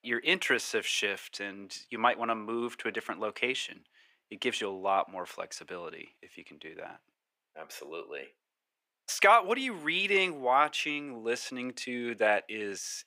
your interests have shifted and you might want to move to a different location. It gives you a lot more flexibility if you can do that. Absolutely. Scott, what are you reading, watching, listening to that is